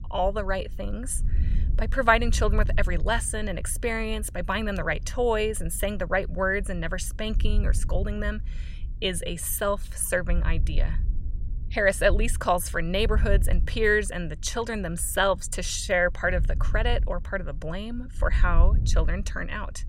all the right things, by providing children with every lesson and experience, by buying them the right toys and saying the right words and never spanking or scolding them, is a self serving idea. Harris at least calls for neighborhoods and peers and the children themselves to share part of the credit or part of the blame for how children turn out.